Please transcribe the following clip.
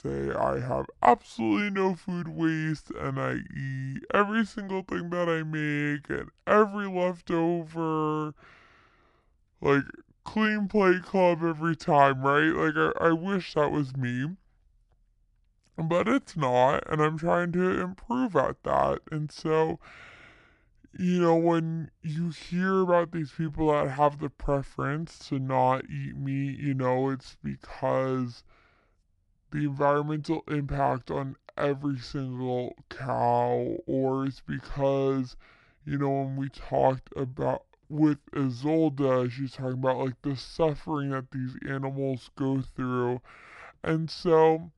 I have absolutely no food waste and I eat every single thing that I make and every leftover, like, clean plate club every time, right? Like, I, I wish that was me. But it's not and I'm trying to improve at that. And so, you know, when you hear about these people that have the preference to not eat meat, you know, it's because the environmental impact on every single cow or it's because, you know, when we talked about with Azolda, she's talking about like the suffering that these animals go through. And so